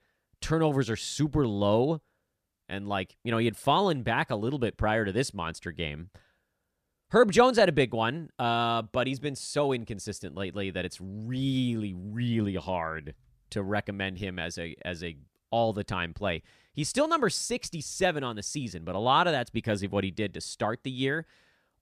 Turnovers are super low. And, like, you know, he had fallen back a little bit prior to this monster game. Herb Jones had a big one, uh, but he's been so inconsistent lately that it's really really hard to recommend him as a as a all-the-time play. He's still number 67 on the season, but a lot of that's because of what he did to start the year.